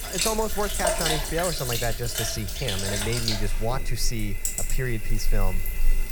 it's almost worth catching on HBO or something like that just to see him. And it made me just want to see a period piece film